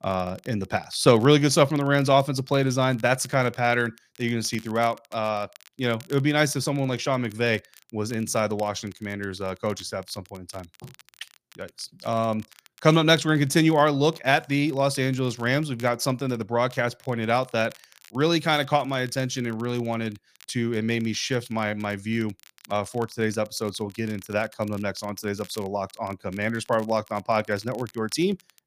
uh, in the past. So, really good stuff from the Rams offensive play design. That's the kind of pattern that you're going to see throughout. Uh, you know, it would be nice if someone like Sean McVay was inside the Washington commanders uh, coaching staff at some point in time. Yikes. Um, Coming up next, we're gonna continue our look at the Los Angeles Rams. We've got something that the broadcast pointed out that really kind of caught my attention and really wanted to and made me shift my my view uh for today's episode. So we'll get into that coming up next on today's episode of Locked On Commanders part of Locked On Podcast. Network your team